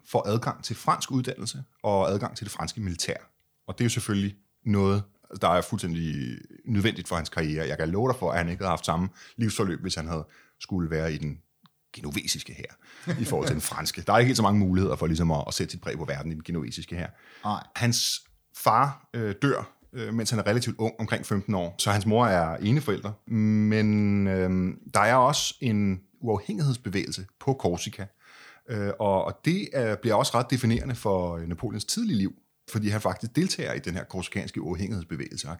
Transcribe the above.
får adgang til fransk uddannelse og adgang til det franske militær. Og det er jo selvfølgelig noget, der er fuldstændig nødvendigt for hans karriere. Jeg kan love dig for, at han ikke havde haft samme livsforløb, hvis han havde skulle være i den genovesiske her i forhold til den franske. Der er ikke helt så mange muligheder for ligesom, at, at sætte sit brev på verden i den genovesiske her hans far øh, dør, mens han er relativt ung, omkring 15 år. Så hans mor er eneforældre. Men øh, der er også en uafhængighedsbevægelse på Korsika, Og det bliver også ret definerende for Napoleons tidlige liv, fordi han faktisk deltager i den her korsikanske uafhængighedsbevægelse og